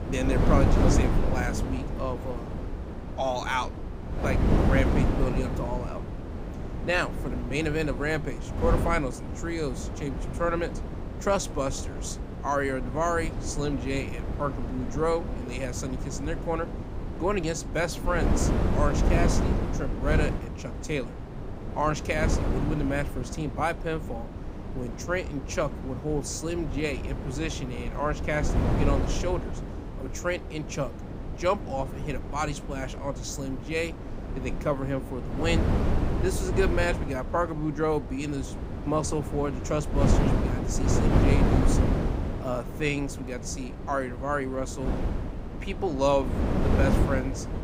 then they're probably just gonna save it for the last week of uh all out, like the Rampage building up to all out. Now, for the main event of Rampage, quarterfinals and the Trios Championship Tournament, trust Trustbusters. Arya Devary, Slim J, and Parker Boudreau, and they had Sunny Kiss in their corner, going against best friends Orange Cassidy, Trent Beretta, and Chuck Taylor. Orange Cassidy would win the match for his team by pinfall when Trent and Chuck would hold Slim J in position, and Orange Cassidy would get on the shoulders of Trent and Chuck, jump off, and hit a body splash onto Slim J, and then cover him for the win. This was a good match. We got Parker Boudreau being the muscle for the Trustbusters. We got to see Slim J do some. Uh, things we got to see ari rivari russell people love the best friends